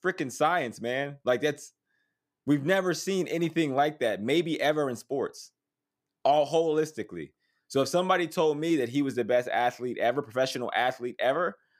science, man like that's we've never seen anything like that, maybe ever in sports all holistically. so if somebody told me that he was the best athlete ever professional athlete ever,